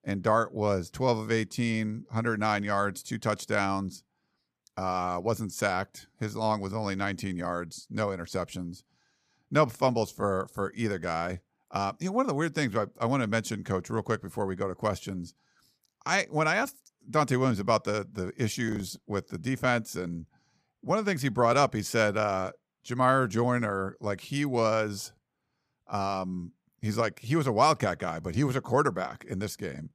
and dart was 12 of 18, 109 yards, two touchdowns. Uh, wasn't sacked. His long was only 19 yards, no interceptions, no fumbles for, for either guy. Uh, you know, one of the weird things I, I want to mention coach real quick before we go to questions. I, when I asked Dante Williams about the, the issues with the defense and one of the things he brought up, he said, uh, Jamiro Joyner, like he was, um, he's like, he was a Wildcat guy, but he was a quarterback in this game.